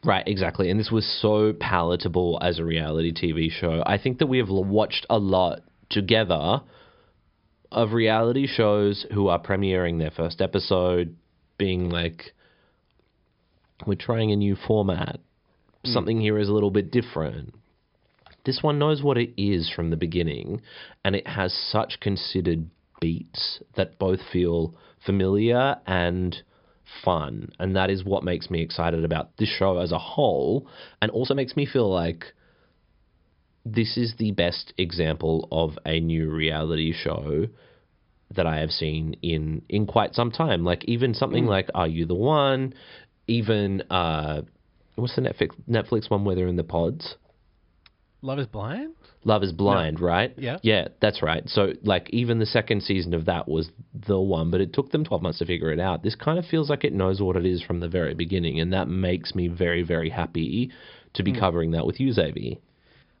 Right, exactly. And this was so palatable as a reality TV show. I think that we have watched a lot together of reality shows who are premiering their first episode, being like, we're trying a new format. Mm. Something here is a little bit different. This one knows what it is from the beginning and it has such considered beats that both feel familiar and fun. And that is what makes me excited about this show as a whole and also makes me feel like this is the best example of a new reality show that I have seen in in quite some time. Like even something mm. like Are You the One even uh what's the Netflix Netflix one where they're in the pods? Love is Blind. Love is Blind, no. right? Yeah. Yeah, that's right. So like even the second season of that was the one, but it took them twelve months to figure it out. This kind of feels like it knows what it is from the very beginning, and that makes me very, very happy to be mm. covering that with you, Xavi.